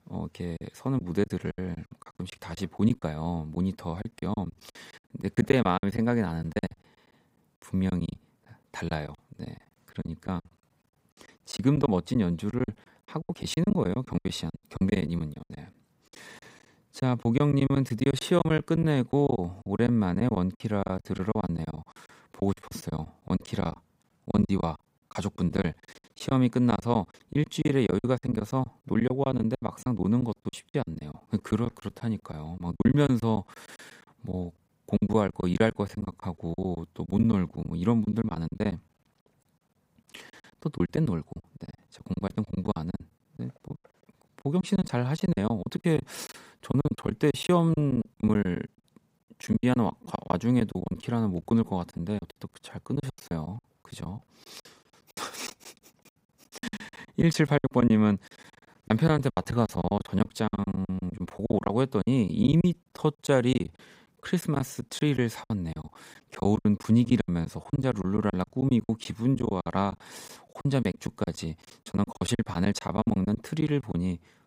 이렇게 서는 무대들을 가끔씩 다시 보니까요 모니터 할겸 근데 그때의 마음이 생각이 나는데 분명히 달라요. 네, 그러니까 지금도 멋진 연주를 하고 계시는 거예요 경배 씨한 경배님은요. 네. 자 보경님은 드디어 시험을 끝내고 오랜만에 원키라 들으러 왔네요. 보고 싶었어요. 원키라 원디와 가족분들, 시험이 끝나서 일주일에 여유가 생겨서 놀려고 하는데 막상 노는 것도 쉽지 않네요. 그러, 그렇다니까요. 막 놀면서 뭐 공부할 거, 일할 거 생각하고 또못 놀고 뭐 이런 분들 많은데 또놀땐 놀고 네. 공부할 땐 공부하는. 네, 뭐, 보경 씨는 잘 하시네요. 어떻게 저는 절대 시험을 준비하는 와중에도 원키라는 못 끊을 것 같은데 어떻게 또잘 끊으셨어요. 그죠? 1786번님은 남편한테 마트 가서 저녁장 좀 보고 오라고 했더니 2미터짜리 크리스마스 트리를 사왔네요. 겨울은 분위기라면서 혼자 룰루랄라 꾸미고 기분 좋아라 혼자 맥주까지. 저는 거실 반을 잡아먹는 트리를 보니